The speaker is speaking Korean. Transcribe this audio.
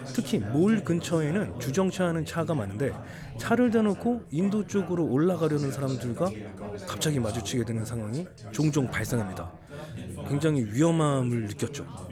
특히, 몰 근처에는 주정차 하는 차가 많은데 차를 대놓고 인도 쪽으로 올라가려는 사람들과 갑자기 마주치게 되는 상황이 종종 발생합니다. 굉장히 위험함을 느꼈죠.